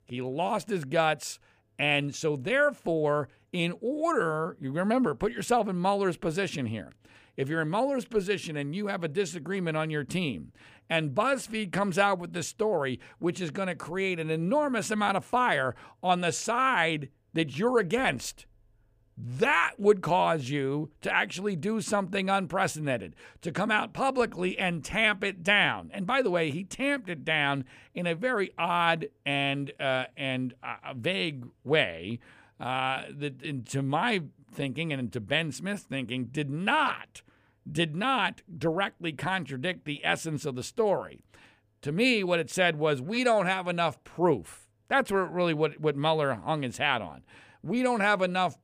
He lost his guts. And so, therefore, in order, you remember, put yourself in Mueller's position here. If you're in Mueller's position and you have a disagreement on your team, and BuzzFeed comes out with this story, which is going to create an enormous amount of fire on the side that you're against. That would cause you to actually do something unprecedented—to come out publicly and tamp it down. And by the way, he tamped it down in a very odd and uh, and uh, vague way. Uh, that, to my thinking, and to Ben Smith's thinking, did not did not directly contradict the essence of the story. To me, what it said was, "We don't have enough proof." That's what really what what Mueller hung his hat on we don't have enough